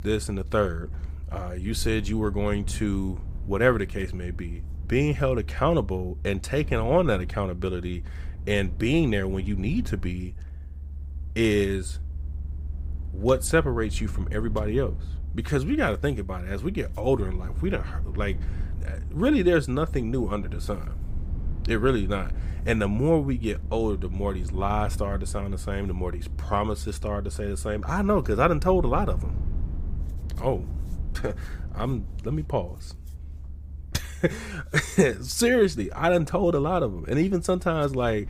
this and the third uh, you said you were going to whatever the case may be being held accountable and taking on that accountability and being there when you need to be is what separates you from everybody else because we gotta think about it as we get older in life, we don't like really. There's nothing new under the sun. It really is not. And the more we get older, the more these lies start to sound the same. The more these promises start to say the same. I know, cause I done told a lot of them. Oh, I'm. Let me pause. seriously i done told a lot of them and even sometimes like